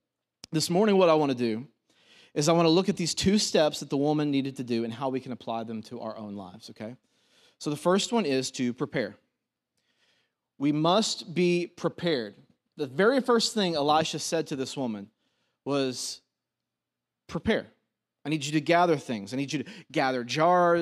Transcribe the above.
this morning, what I want to do is I want to look at these two steps that the woman needed to do and how we can apply them to our own lives, okay? So, the first one is to prepare. We must be prepared. The very first thing Elisha said to this woman was, Prepare. I need you to gather things. I need you to gather